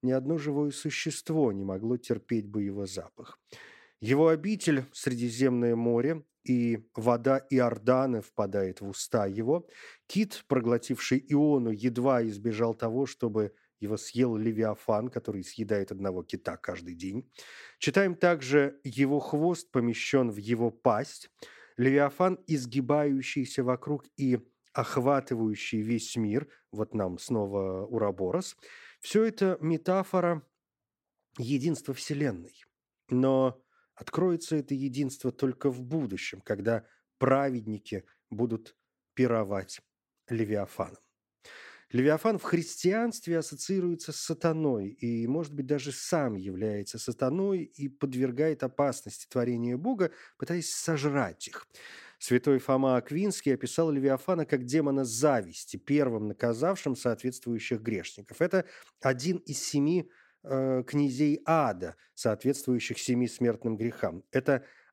ни одно живое существо не могло терпеть бы его запах. Его обитель – Средиземное море, и вода Иордана впадает в уста его. Кит, проглотивший Иону, едва избежал того, чтобы его съел Левиафан, который съедает одного кита каждый день. Читаем также «Его хвост помещен в его пасть». Левиафан, изгибающийся вокруг и охватывающий весь мир. Вот нам снова Ураборос. Все это метафора единства Вселенной. Но откроется это единство только в будущем, когда праведники будут пировать Левиафаном. Левиафан в христианстве ассоциируется с сатаной и, может быть, даже сам является сатаной и подвергает опасности творения Бога, пытаясь сожрать их. Святой Фома Аквинский описал Левиафана как демона зависти, первым наказавшим соответствующих грешников. Это один из семи э, князей ада, соответствующих семи смертным грехам. Это